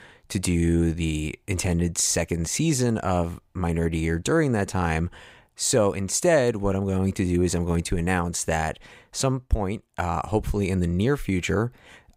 to do the intended second season of minority year during that time so instead what i'm going to do is i'm going to announce that some point uh, hopefully in the near future